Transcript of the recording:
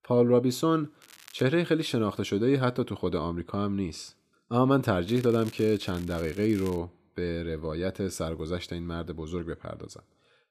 پال رابیسون چهره خیلی شناخته شده ای حتی تو خود آمریکا هم نیست. اما من ترجیح دادم که چند دقیقه ای رو به روایت سرگذشت این مرد بزرگ بپردازم.